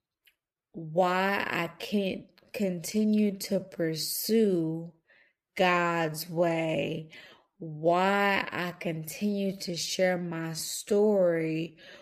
why I can't continue to pursue, God's way, why I continue to share my story,